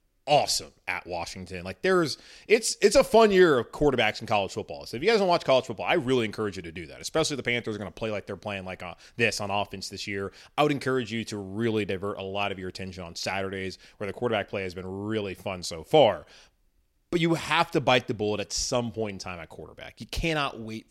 awesome at washington like there's it's it's a fun year of quarterbacks in college football so if you guys don't watch college football i really encourage you to do that especially the panthers are going to play like they're playing like a, this on offense this year i would encourage you to really divert a lot of your attention on saturdays where the quarterback play has been really fun so far but you have to bite the bullet at some point in time at quarterback you cannot wait